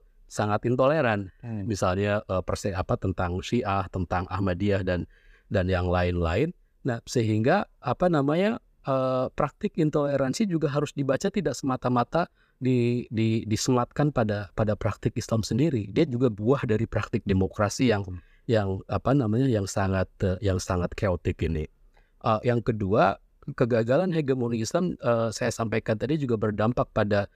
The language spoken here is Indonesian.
sangat intoleran hmm. misalnya uh, persa apa tentang Syiah tentang Ahmadiyah dan dan yang lain-lain nah sehingga apa namanya uh, praktik intoleransi juga harus dibaca tidak semata-mata di, di disematkan pada pada praktik Islam sendiri dia juga buah dari praktik demokrasi yang yang apa namanya yang sangat yang sangat keotik ini uh, yang kedua kegagalan hegemoni Islam uh, saya sampaikan tadi juga berdampak pada